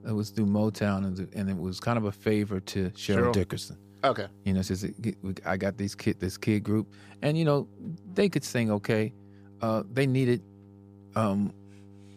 it was through Motown, and, and it was kind of a favor to Sharon Cheryl Dickerson. Okay, you know, I got this kid this kid group, and you know they could sing. Okay, uh, they needed. Um,